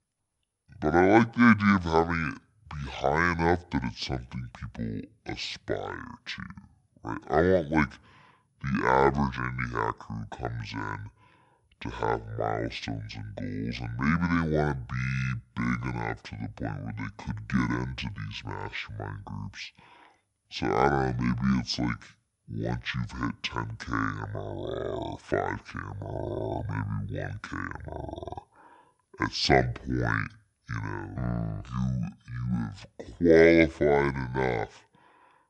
But I like the idea of having it be high enough that it's something people aspire to, right? I want like the average indie hacker who comes in to have milestones and goals and maybe they want to be big enough to the point where they could get into these mastermind groups. So I don't know. Maybe it's like once you've hit 10k MRR or 5k MRR, or maybe 1k MRR. At some point, you know, mm. you you have qualified enough